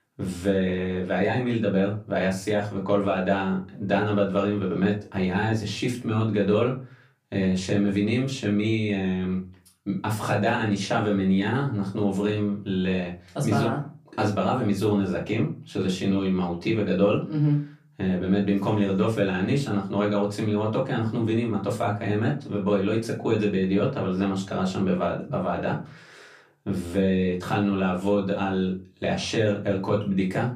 ו, והיה עם מי לדבר והיה שיח וכל ועדה דנה בדברים ובאמת היה איזה שיפט מאוד גדול uh, שהם מבינים שמי. Uh, הפחדה ענישה ומניעה אנחנו עוברים להסברה ומיזור נזקים שזה שינוי מהותי וגדול באמת במקום לרדוף ולהעניש אנחנו רגע רוצים לראות אוקיי אנחנו מבינים מה תופעה קיימת ובואי לא יצקו את זה בידיעות אבל זה מה שקרה שם בוועד, בוועדה. והתחלנו לעבוד על לאשר ערכות בדיקה